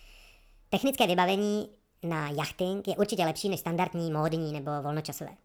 Technické vybavení na jachting je určitě lepší než standardní, módní nebo volnočasové.